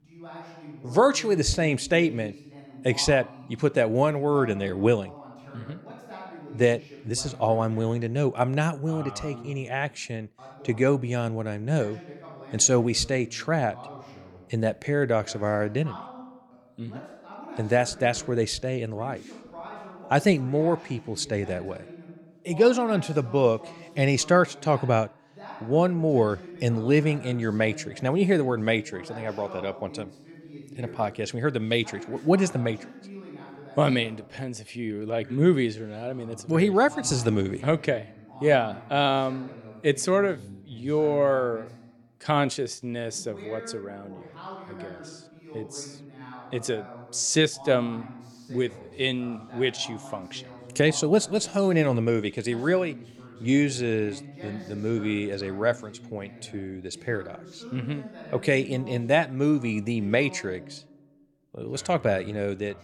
Virtually the same statement, except you put that one word in there, willing, mm-hmm. that this is all I'm willing to know. I'm not willing to take any action. To go beyond what I know, and so we stay trapped in that paradox of our identity, mm-hmm. and that's that's where they stay in life. I think more people stay that way. It goes on into the book, and he starts to talk about one more in living in your matrix. Now, when you hear the word matrix, I think I brought that up one time in a podcast. We heard the matrix. What, what is the matrix? Well, I mean, it depends if you like movies or not. I mean, that's a well, he fun. references the movie. Okay, yeah, Um it's sort of. Your consciousness of what's around you, I guess it's it's a system within which you function. Okay, so let's let's hone in on the movie because he really uses the, the movie as a reference point to this paradox. Mm-hmm. Okay, in, in that movie, The Matrix. Let's talk about it, you know that